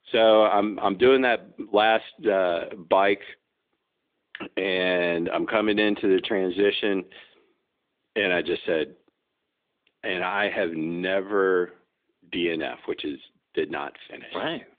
So I'm I'm doing that last uh bike and i'm coming into the transition and i just said and i have never dnf which is did not finish right